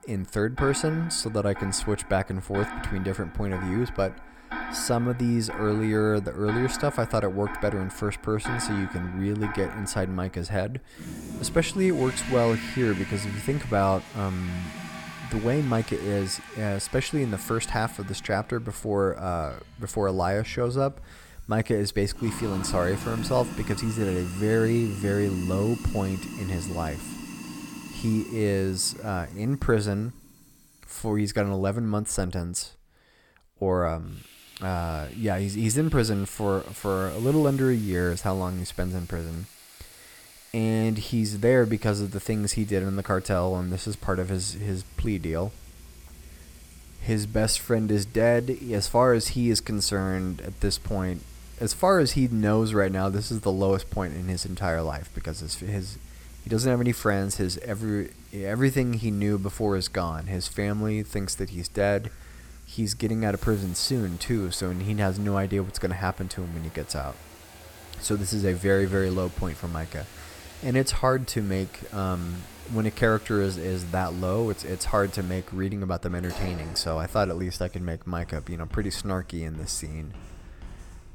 in third person so that I can switch back and forth between different point of views. But some of these earlier, the earlier stuff, I thought it worked better in first person so you can really get inside Micah's head especially it works well here because if you think about um, the way micah is especially in the first half of this chapter before, uh, before elias shows up micah is basically feeling sorry for himself because he's at a very very low point in his life he is uh, in prison for he's got an 11 month sentence or um, uh, yeah he's, he's in prison for for a little under a year is how long he spends in prison and he's there because of the things he did in the cartel, and this is part of his, his plea deal. His best friend is dead. As far as he is concerned, at this point, as far as he knows right now, this is the lowest point in his entire life because his, his he doesn't have any friends. His every, everything he knew before is gone. His family thinks that he's dead. He's getting out of prison soon too, so he has no idea what's going to happen to him when he gets out. So this is a very very low point for Micah. And it's hard to make um, when a character is, is that low. It's it's hard to make reading about them entertaining. So I thought at least I could make Mike up, you know, pretty snarky in this scene.